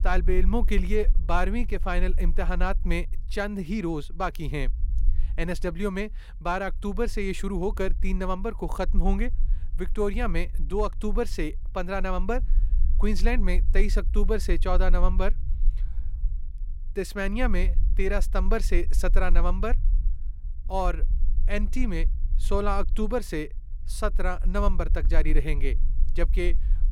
طالب علموں کے لیے بارویں کے فائنل امتحانات میں چند ہی روز باقی ہیں این ایس میں بارہ اکتوبر سے یہ شروع ہو کر تین نومبر کو ختم ہوں گے وکٹوریا میں دو اکتوبر سے پندرہ نومبر لینڈ میں تیئیس اکتوبر سے چودہ نومبر تسمینیا میں تیرہ ستمبر سے سترہ نومبر اور اینٹی میں سولہ اکتوبر سے سترہ نومبر تک جاری رہیں گے جبکہ